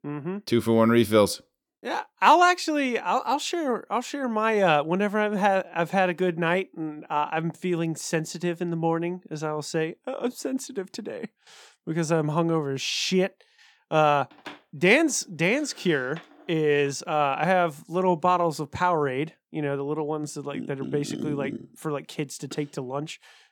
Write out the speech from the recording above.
Mm-hmm. 2 for 1 refills. Yeah, I'll actually I'll, I'll share I'll share my uh, whenever I've had, I've had a good night and uh, I'm feeling sensitive in the morning, as I will say, oh, I'm sensitive today because I'm hungover shit. Uh, Dan's Dan's cure. Is uh I have little bottles of Powerade, you know the little ones that like that are basically like for like kids to take to lunch,